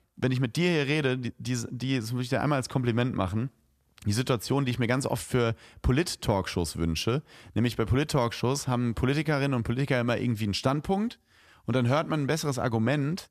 wenn ich mit dir hier rede, diese, die, die das muss ich dir einmal als Kompliment machen, die Situation, die ich mir ganz oft für Polit-Talkshows wünsche, nämlich bei Polit-Talkshows haben Politikerinnen und Politiker immer irgendwie einen Standpunkt und dann hört man ein besseres Argument.